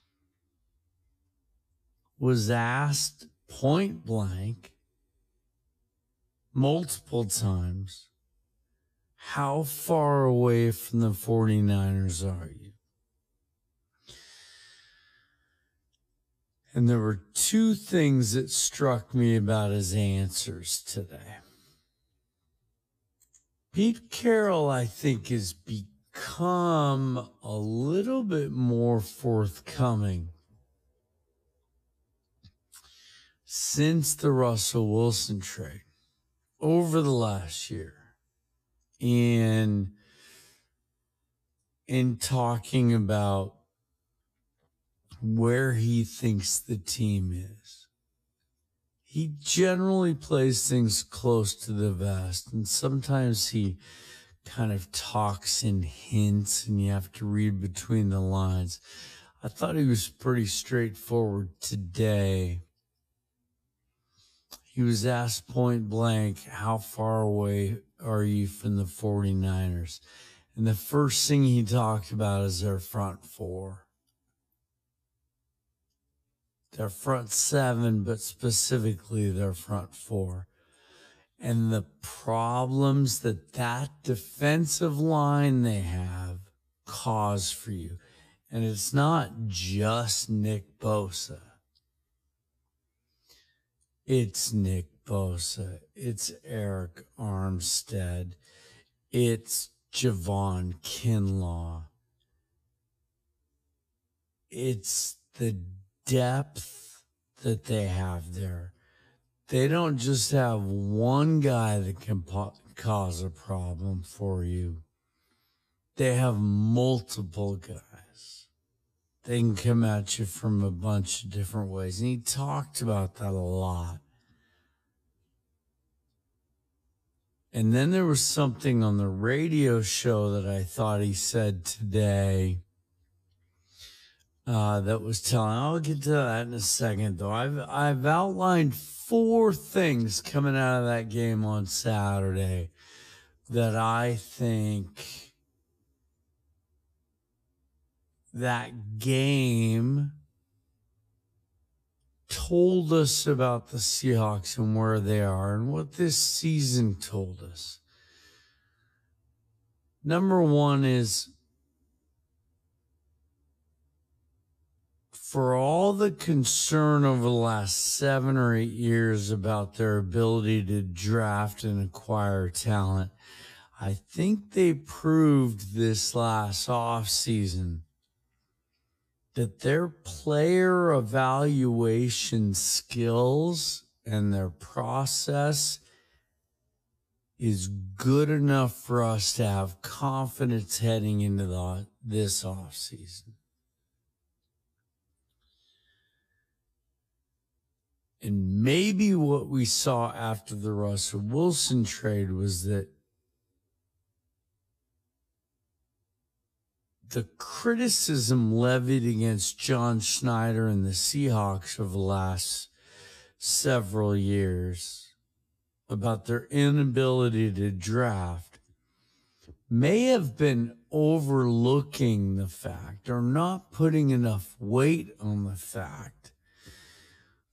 was asked point blank multiple times how far away from the 49ers are you and there were two things that struck me about his answers today Pete Carroll I think has become a little bit more forthcoming since the Russell Wilson trade over the last year in in talking about where he thinks the team is he generally plays things close to the vest, and sometimes he kind of talks in hints and you have to read between the lines. I thought he was pretty straightforward today. He was asked point blank, How far away are you from the 49ers? And the first thing he talked about is their front four, their front seven, but specifically their front four, and the problems that that defensive line they have cause for you. And it's not just Nick Bosa, it's Nick Bosa, it's Eric Armstead, it's Javon Kinlaw. It's the depth that they have there. They don't just have one guy that can po- cause a problem for you. They have multiple guys. They can come at you from a bunch of different ways. And he talked about that a lot. And then there was something on the radio show that I thought he said today uh, that was telling. I'll get to that in a second, though. I've, I've outlined four things coming out of that game on Saturday that I think that game told us about the Seahawks and where they are and what this season told us. Number one is for all the concern over the last seven or eight years about their ability to draft and acquire talent, I think they proved this last offseason that their player evaluation skills and their process is good enough for us to have confidence heading into the, this offseason. And maybe what we saw after the Russell Wilson trade was that the criticism levied against John Schneider and the Seahawks over the last several years about their inability to draft, may have been overlooking the fact or not putting enough weight on the fact